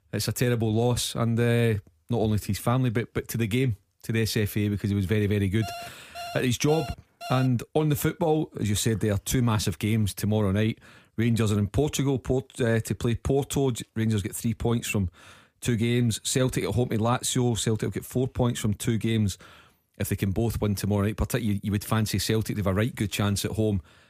it's a terrible loss. And uh, not only to his family, but, but to the game, to the SFA, because he was very, very good at his job. And on the football, as you said, there are two massive games tomorrow night. Rangers are in Portugal port, uh, to play Porto. Rangers get three points from two games. Celtic at home in Lazio. Celtic will get four points from two games if they can both win tomorrow night. Particularly, you, you would fancy Celtic they have a right good chance at home.